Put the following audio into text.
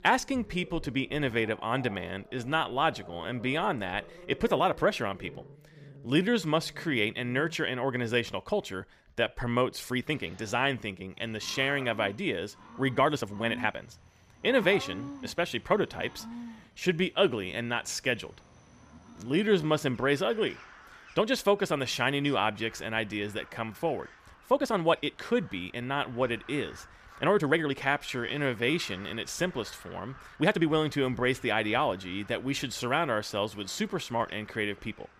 Asking people to be innovative on demand is not logical, and beyond that, it puts a lot of pressure on people. Leaders must create and nurture an organizational culture that promotes free thinking, design thinking, and the sharing of ideas, regardless of when it happens. Innovation, especially prototypes, should be ugly and not scheduled. Leaders must embrace ugly. Don't just focus on the shiny new objects and ideas that come forward. Focus on what it could be and not what it is. In order to regularly capture innovation in its simplest form, we have to be willing to embrace the ideology that we should surround ourselves with super smart and creative people.